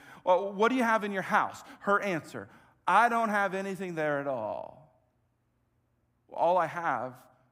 Well, what do you have in your house? Her answer, I don't have anything there at all. All I have